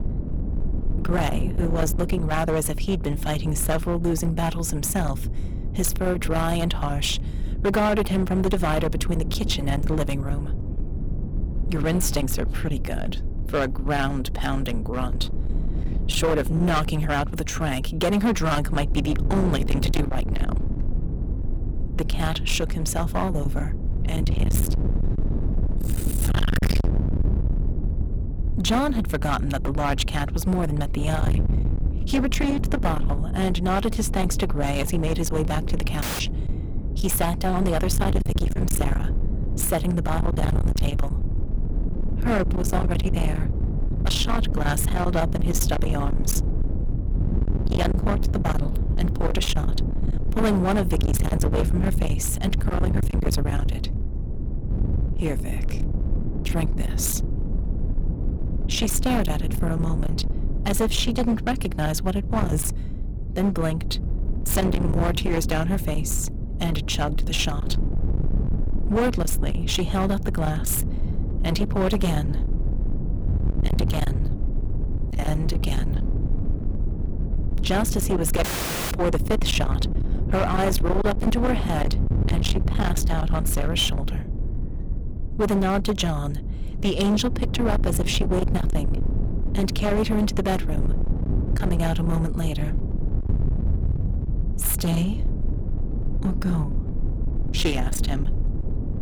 Gray, who was looking rather as if he'd been fighting several losing battles himself, his fur dry and harsh, regarded him from the divider between the kitchen and the living room. Your instincts are pretty good for a ground pounding grunt. Short of knocking her out with a trank, getting her drunk might be the only thing to do right now. The cat shook himself all over and hissed. Fuck. John had forgotten that the large cat was more than met the eye. He retrieved the bottle and nodded his thanks to Grey as he made his way back to the couch. He sat down on the other side of Vicky from Sarah, setting the bottle down on the table. Herb was already there, a shot glass held up in his stubby arms. He uncorked the bottle and poured a shot, pulling one of Vicky's hands away from her face and curling her fingers around it. Here, Vic, drink this. She stared at it for a moment as if she didn't recognize what it was, then blinked, sending more tears down her face, and chugged the shot. Wordlessly, she held up the glass, and he poured again, and again, and again. Just as he was getting pour the fifth shot, her eyes rolled up into her head, and she passed out on Sarah's shoulder. With a nod to John, the angel picked her up as if she weighed nothing and carried her into the bedroom, coming out a moment later. Stay or go? she asked him.